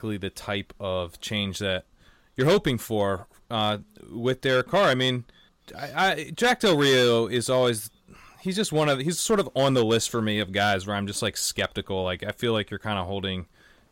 the type of change that you're hoping for uh with Derek Carr I mean I, I Jack Del Rio is always he's just one of he's sort of on the list for me of guys where I'm just like skeptical like I feel like you're kind of holding